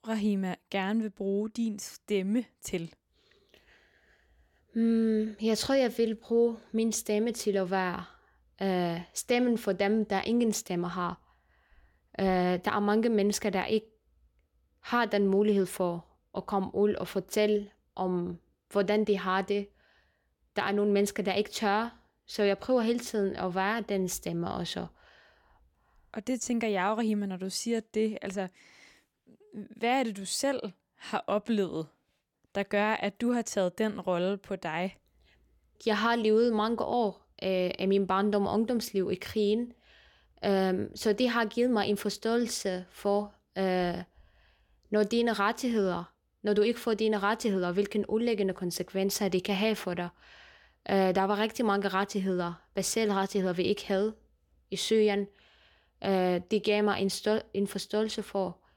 Rahima gerne vil bruge din stemme til. Mm, jeg tror, jeg vil bruge min stemme til at være øh, stemmen for dem, der ingen stemme har. Øh, der er mange mennesker, der ikke har den mulighed for at komme ud og fortælle om hvordan de har det. Der er nogle mennesker, der ikke tør, så jeg prøver hele tiden at være den stemme også. Og det tænker jeg også, Rahima, når du siger det. Altså. Hvad er det du selv har oplevet, der gør, at du har taget den rolle på dig? Jeg har levet mange år af min barndom og ungdomsliv i krigen, så det har givet mig en forståelse for, når dine rettigheder, når du ikke får dine rettigheder, hvilken udlæggende konsekvenser det kan have for dig. Der var rigtig mange rettigheder, basale rettigheder, vi ikke havde i Syrien. Det gav mig en forståelse for,